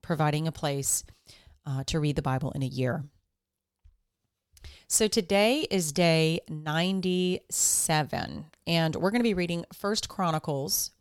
providing a place uh, to read the Bible in a year. So today is day 97 and we're going to be reading 1st Chronicles